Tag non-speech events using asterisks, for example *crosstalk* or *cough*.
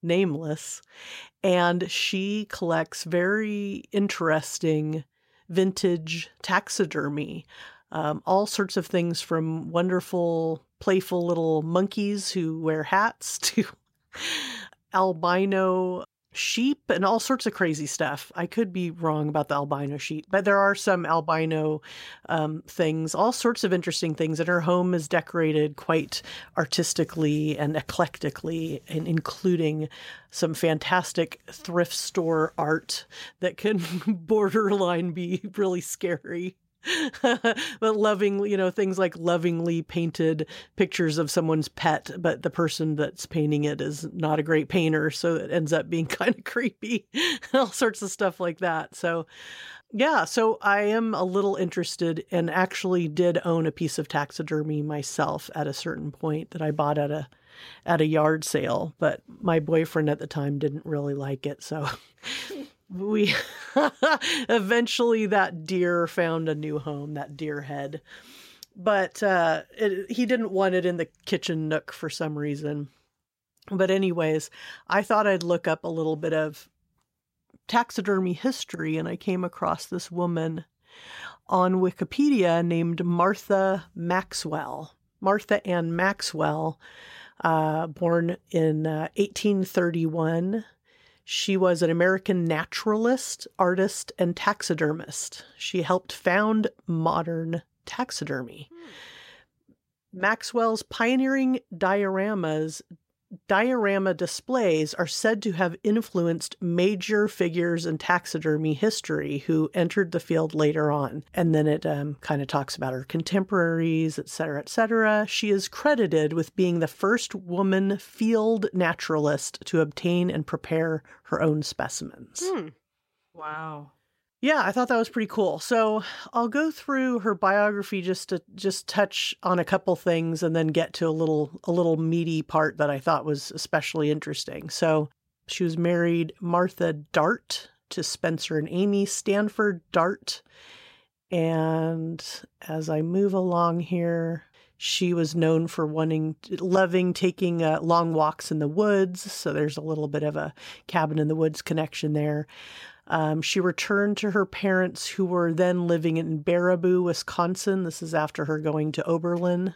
nameless, and she collects very interesting vintage taxidermy, um, all sorts of things from wonderful, playful little monkeys who wear hats to. *laughs* Albino sheep and all sorts of crazy stuff. I could be wrong about the albino sheep, but there are some albino um, things, all sorts of interesting things. And her home is decorated quite artistically and eclectically, and including some fantastic thrift store art that can borderline be really scary. *laughs* but lovingly you know things like lovingly painted pictures of someone's pet but the person that's painting it is not a great painter so it ends up being kind of creepy *laughs* all sorts of stuff like that so yeah so i am a little interested and actually did own a piece of taxidermy myself at a certain point that i bought at a at a yard sale but my boyfriend at the time didn't really like it so *laughs* We *laughs* eventually, that deer found a new home, that deer head. but uh, it, he didn't want it in the kitchen nook for some reason. But anyways, I thought I'd look up a little bit of taxidermy history, and I came across this woman on Wikipedia named Martha Maxwell, Martha Ann Maxwell, uh, born in uh, eighteen thirty one. She was an American naturalist, artist, and taxidermist. She helped found modern taxidermy. Hmm. Maxwell's pioneering dioramas. Diorama displays are said to have influenced major figures in taxidermy history who entered the field later on. And then it um, kind of talks about her contemporaries, et cetera, et cetera. She is credited with being the first woman field naturalist to obtain and prepare her own specimens. Hmm. Wow. Yeah, I thought that was pretty cool. So, I'll go through her biography just to just touch on a couple things and then get to a little a little meaty part that I thought was especially interesting. So, she was married Martha Dart to Spencer and Amy Stanford Dart. And as I move along here, she was known for wanting loving taking uh, long walks in the woods, so there's a little bit of a cabin in the woods connection there. Um, she returned to her parents who were then living in baraboo wisconsin this is after her going to oberlin